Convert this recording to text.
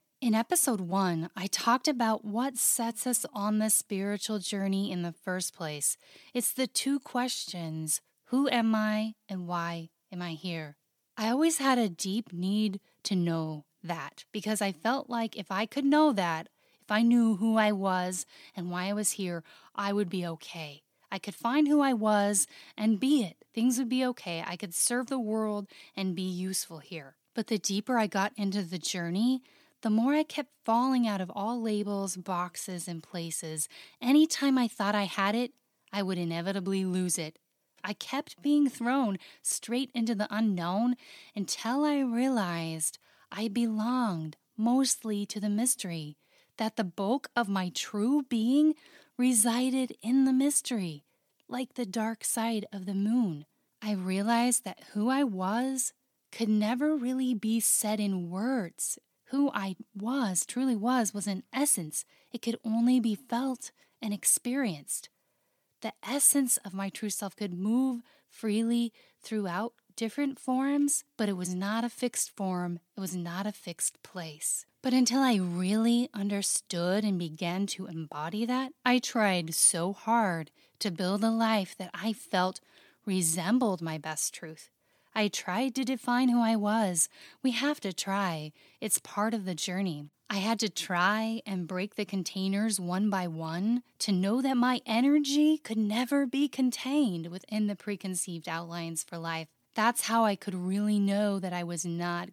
In episode one, I talked about what sets us on the spiritual journey in the first place. It's the two questions who am I and why am I here? I always had a deep need to know that because I felt like if I could know that, if I knew who I was and why I was here, I would be okay. I could find who I was and be it. Things would be okay. I could serve the world and be useful here. But the deeper I got into the journey, the more i kept falling out of all labels boxes and places any time i thought i had it i would inevitably lose it i kept being thrown straight into the unknown until i realized i belonged mostly to the mystery that the bulk of my true being resided in the mystery like the dark side of the moon i realized that who i was could never really be said in words who I was, truly was, was an essence. It could only be felt and experienced. The essence of my true self could move freely throughout different forms, but it was not a fixed form, it was not a fixed place. But until I really understood and began to embody that, I tried so hard to build a life that I felt resembled my best truth. I tried to define who I was. We have to try. It's part of the journey. I had to try and break the containers one by one to know that my energy could never be contained within the preconceived outlines for life. That's how I could really know that I was not